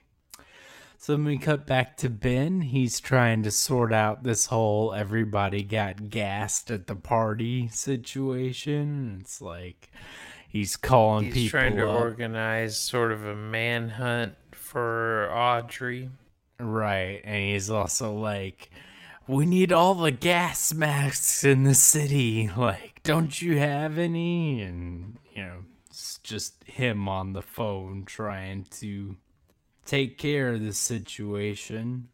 So, let me cut back to Ben. He's trying to sort out this whole everybody got gassed at the party situation. It's like he's calling he's people. He's trying to up. organize sort of a manhunt for Audrey. Right. And he's also like, we need all the gas masks in the city. Like, don't you have any? And, you know, it's just him on the phone trying to take care of the situation.